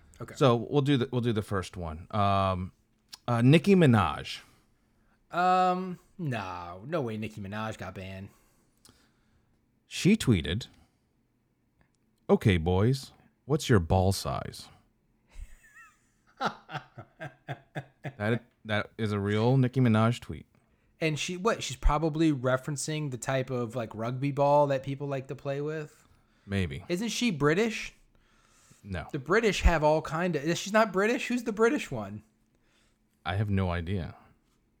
Okay. So we'll do the we'll do the first one. Um, uh, Nicki Minaj. Um, no, no way Nicki Minaj got banned. She tweeted Okay boys, what's your ball size? that, that is a real she, Nicki Minaj tweet. And she what, she's probably referencing the type of like rugby ball that people like to play with? Maybe. Isn't she British? no the british have all kind of she's not british who's the british one i have no idea